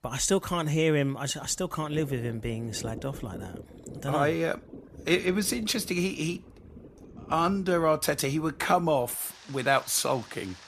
But I still can't hear him. I still can't live with him being slagged off like that. I. Don't I know. Uh, it, it was interesting. He he under Arteta, he would come off without sulking.